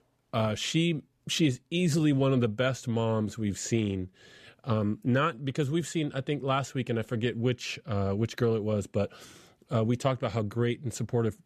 Uh, she She's easily one of the best moms we've seen. Um, not because we've seen, I think last week, and I forget which, uh, which girl it was, but uh, we talked about how great and supportive